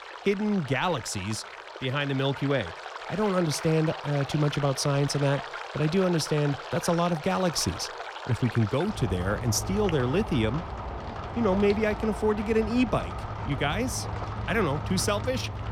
hidden galaxies behind the Milky Way. I don't understand uh, too much about science and that, but I do understand that's a lot of galaxies. And if we can go to there and steal their lithium, you know, maybe I can afford to get an e bike. You guys, I don't know. Too selfish?